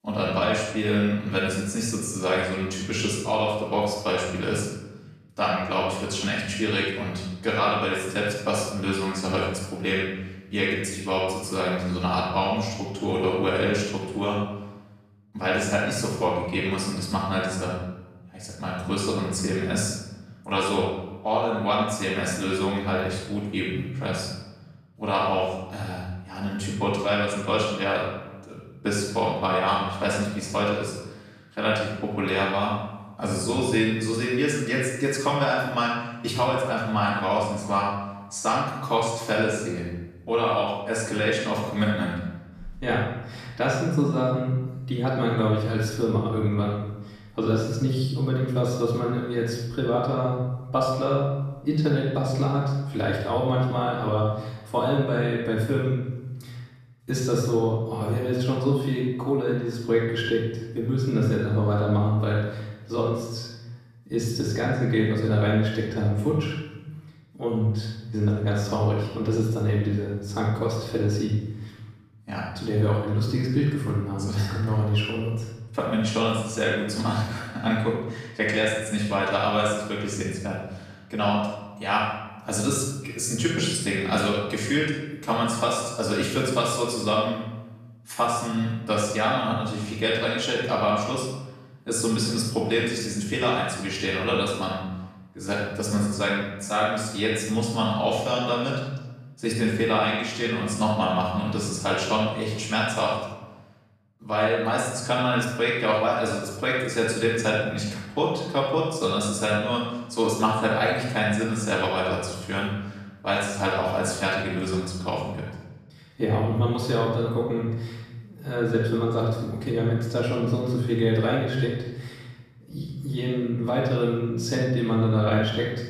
und an Beispielen. Und wenn es jetzt nicht sozusagen so ein typisches Out-of-the-Box-Beispiel ist, dann glaube ich, wird es schon echt schwierig. Und gerade bei diesen selbstgebastelten Lösungen ist ja häufiges Problem. Wie ergibt sich überhaupt sozusagen so eine Art Baumstruktur oder URL-Struktur? Weil das halt nicht so vorgegeben ist. Und das machen halt diese, ja, ich sag mal, größeren CMS- oder so All-in-One-CMS-Lösungen halt echt gut wie WordPress. Oder auch äh, ja, einen Typo 3, was in Deutschland ja bis vor ein paar Jahren, und ich weiß nicht, wie es heute ist, relativ populär war. Also so sehen, so sehen wir es. Und jetzt, jetzt kommen wir einfach mal, ich hau jetzt einfach mal einen raus, und zwar Sunk Cost Fallacy. Oder auch Escalation of Commitment. Ja, das sind so Sachen, die hat man, glaube ich, als Firma irgendwann. Also, das ist nicht unbedingt was, was man irgendwie als privater Bastler, Internetbastler hat. Vielleicht auch manchmal, aber vor allem bei, bei Firmen ist das so, oh, wir haben jetzt schon so viel Kohle in dieses Projekt gesteckt. Wir müssen das jetzt einfach weitermachen, weil sonst ist das ganze Geld, was wir da reingesteckt haben, futsch. Und. Wir sind alle ganz traurig. Und das ist dann eben diese Sunk-Cost-Fallacy, ja. zu der wir auch ein lustiges Bild gefunden haben. Das kommt auch in die Show Notes. Fangen wir in die Show ist sehr gut zum ang- Angucken. Ich erkläre es jetzt nicht weiter, aber es ist wirklich sehenswert. Genau, und ja, also das ist ein typisches Ding. Also gefühlt kann man es fast, also ich würde es fast so zusammenfassen, dass ja, man hat natürlich viel Geld reingesteckt, aber am Schluss ist so ein bisschen das Problem, sich diesen Fehler einzugestehen, oder? Dass man dass man sozusagen sagen müsste jetzt muss man aufhören damit sich den Fehler eingestehen und es nochmal machen und das ist halt schon echt schmerzhaft weil meistens kann man das Projekt ja auch weiter, also das Projekt ist ja zu dem Zeitpunkt nicht kaputt kaputt sondern es ist halt nur so es macht halt eigentlich keinen Sinn es selber weiterzuführen weil es es halt auch als fertige Lösung zu kaufen gibt ja und man muss ja auch dann gucken äh, selbst wenn man sagt okay wir haben jetzt da schon so und so viel Geld reingesteckt jeden weiteren Cent, den man dann da reinsteckt,